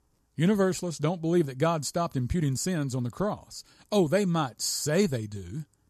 Universalists don't believe that God stopped imputing sins on the cross. Oh, they might say they do.